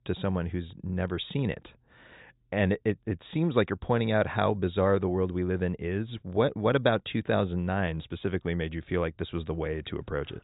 to someone who's never seen it and it, it seems like you're pointing out how bizarre the world we live in is. what What about two thousand and nine specifically made you feel like this was the way to approach it?